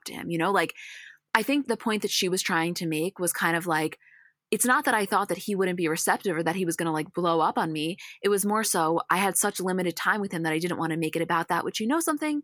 to him, you know? Like I think the point that she was trying to make was kind of like it's not that I thought that he wouldn't be receptive or that he was going to like blow up on me. It was more so I had such limited time with him that I didn't want to make it about that which you know something